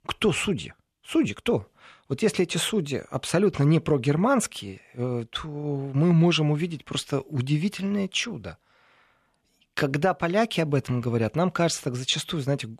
кто судьи? Судьи кто? Вот если эти судьи абсолютно не прогерманские, то мы можем увидеть просто удивительное чудо когда поляки об этом говорят нам кажется так зачастую знаете